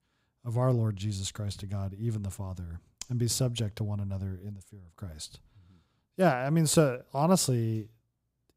of our Lord Jesus Christ to God even the Father. And be subject to one another in the fear of Christ yeah i mean so honestly